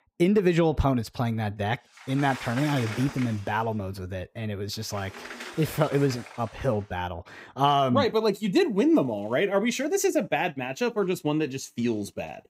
individual opponents playing that deck in that tournament. I had to beat them in battle modes with it, and it was just like, it, felt, it was an uphill battle. Um, right, but like, you did win them all, right? Are we sure this is a bad matchup or just one that just feels bad?